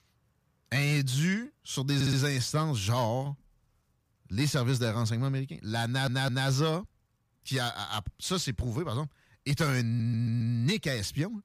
indu sur des instances genre les services de renseignement américains. La NASA, qui a, a, a ça c'est prouvé, par exemple, est un nick à espion.